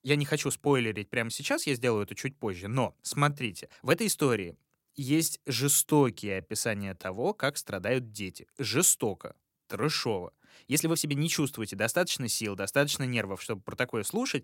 Я не хочу спойлерить прямо сейчас, я сделаю это чуть позже. Но, смотрите, в этой истории есть жестокие описания того, как страдают дети. Жестоко. Трэшово. Если вы в себе не чувствуете достаточно сил, достаточно нервов, чтобы про такое